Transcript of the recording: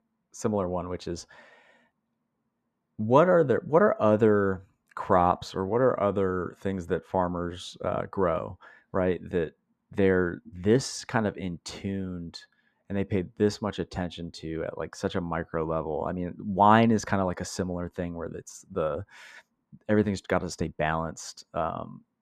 similar one, which is, what are the what are other crops or what are other things that farmers uh, grow, right? That they're this kind of in tuned and they pay this much attention to at like such a micro level. I mean, wine is kind of like a similar thing where it's the everything's got to stay balanced. Um,